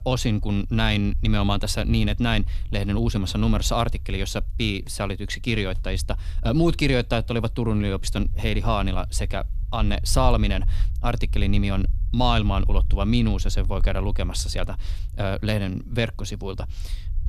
osin kun näin nimenomaan tässä niin, että näin lehden uusimmassa numerossa artikkeli, jossa olit Yksi kirjoittajista. Muut kirjoittajat olivat Turun yliopiston heidi Haanila sekä Anne Salminen. Artikkelin nimi on maailmaan ulottuva minuus ja sen voi käydä lukemassa sieltä ö, lehden verkkosivuilta.